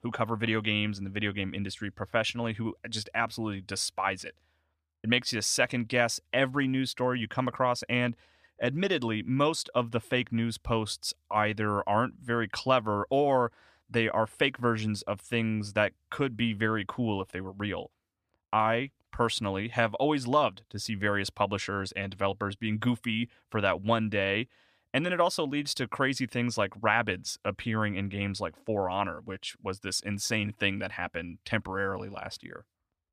cover video games and the video game industry professionally who just absolutely despise it. It makes you second guess every news story you come across and Admittedly, most of the fake news posts either aren't very clever or they are fake versions of things that could be very cool if they were real. I, personally, have always loved to see various publishers and developers being goofy for that one day. And then it also leads to crazy things like rabbits appearing in games like For Honor, which was this insane thing that happened temporarily last year.